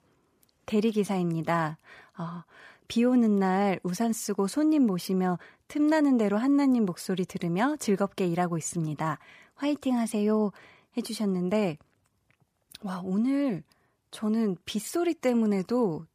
대리 기사입니다. 어, 비 오는 날 우산 쓰고 손님 모시며 틈나는 대로 하나님 목소리 들으며 즐겁게 일하고 있습니다. 화이팅 하세요. 해주셨는데, 와, 오늘 저는 빗소리 때문에도